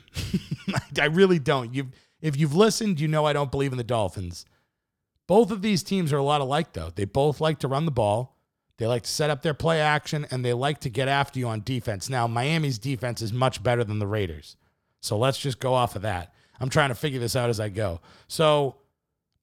i really don't you've, if you've listened you know i don't believe in the dolphins both of these teams are a lot alike though they both like to run the ball they like to set up their play action and they like to get after you on defense now miami's defense is much better than the raiders so let's just go off of that i'm trying to figure this out as i go so